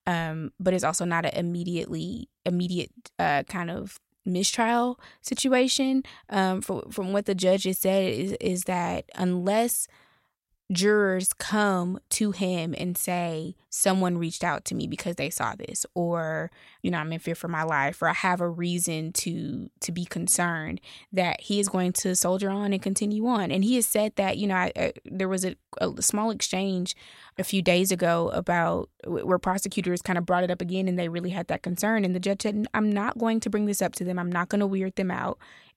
but it's also not an immediately immediate uh, kind of Mistrial situation um from from what the judges said is is that unless jurors come to him and say someone reached out to me because they saw this or you know i'm in fear for my life or i have a reason to to be concerned that he is going to soldier on and continue on and he has said that you know I, I, there was a, a small exchange a few days ago about where prosecutors kind of brought it up again and they really had that concern and the judge said i'm not going to bring this up to them i'm not going to weird them out